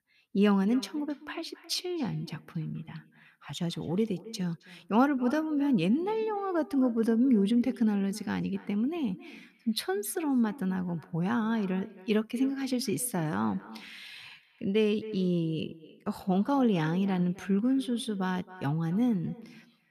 이 영화는 1987년 작품입니다. 아주 아주 오래됐죠. 영화를 보다 보면, 옛날 영화 같은 거 보다 보면 요즘 테크놀로지가 아니기 때문에, 좀 천스러운 맛도 나고, 뭐야? 이럴, 이렇게 생각하실 수 있어요. 근데 이 홍가올 양이라는 붉은 수수밭 영화는